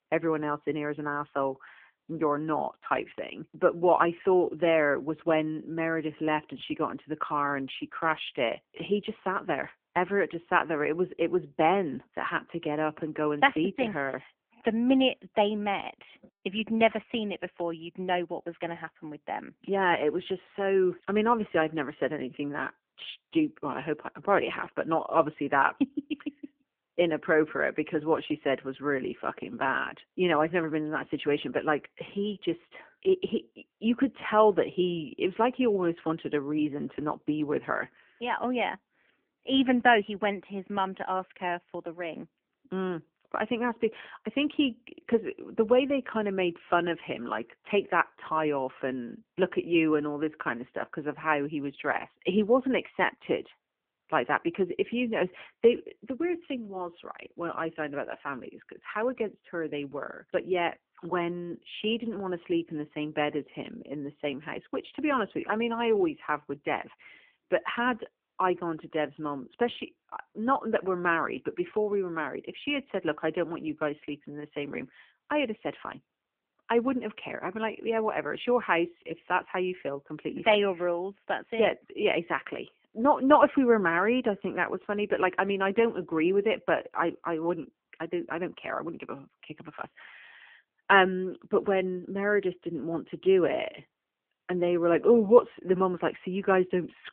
Everyone else in here is an asshole. You're not, type thing. But what I thought there was when Meredith left and she got into the car and she crashed it, he just sat there. Everett just sat there. It was it was Ben that had to get up and go and That's see to her. The minute they met, if you'd never seen it before, you'd know what was going to happen with them. Yeah, it was just so. I mean, obviously, I've never said anything that stupid. Well, I hope I probably have, but not obviously that inappropriate because what she said was really fucking bad. You know, I've never been in that situation, but like he just it, he. You could tell that he. It was like he almost wanted a reason to not be with her. Yeah. Oh yeah. Even though he went to his mum to ask her for the ring. Mm. But I think that's be. I think he, because the way they kind of made fun of him, like take that tie off and look at you and all this kind of stuff, because of how he was dressed, he wasn't accepted like that. Because if you know, they the weird thing was, right, when I found about that family is cause how against her they were. But yet, when she didn't want to sleep in the same bed as him in the same house, which to be honest with you, I mean, I always have with Dev, but had i gone to deb's mom especially not that we're married but before we were married if she had said look i don't want you guys sleeping in the same room i would have said fine i wouldn't have cared i would be like yeah whatever it's your house if that's how you feel completely fine. your rules that's it yeah yeah exactly not not if we were married i think that was funny but like i mean i don't agree with it but i i wouldn't i do not i don't care i wouldn't give a kick of a fuss um but when meredith didn't want to do it and they were like, "Oh, what's the mom?" Was like, "So you guys don't